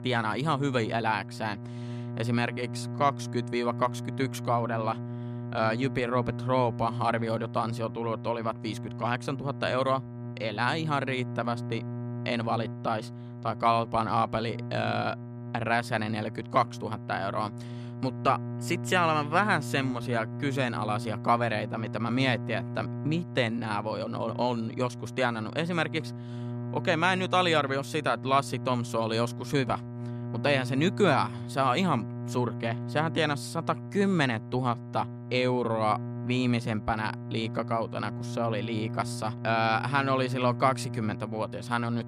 tienaa ihan hyvin elääkseen. Esimerkiksi 20-21 kaudella uh, Jupi Robert Roopa arvioidut ansiotulot olivat 58 000 euroa. Elää ihan riittävästi, en valittaisi. Tai Kalpan aapeli uh, räsänen 42 000 euroa. Mutta sitten siellä on vähän semmoisia kyseenalaisia kavereita, mitä mä mietin, että miten nämä voi on, on joskus tienannut. Esimerkiksi Okei, mä en nyt aliarvio sitä, että Lassi Tomso oli joskus hyvä, mutta eihän se nykyään, se on ihan surkea. Sehän tienasi 110 000 euroa viimeisempänä liikakautena, kun se oli liikassa. Hän oli silloin 20-vuotias, hän on